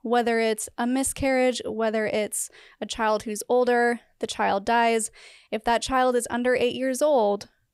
whether it's a miscarriage, whether it's a child who's older, the child dies. If that child is under eight years old,